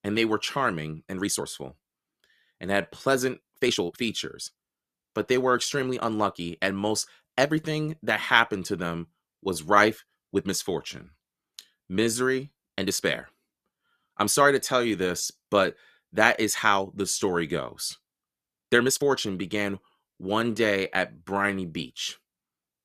and they were charming and resourceful and had pleasant facial features, but they were extremely unlucky, and most everything that happened to them. Was rife with misfortune, misery, and despair. I'm sorry to tell you this, but that is how the story goes. Their misfortune began one day at Briny Beach.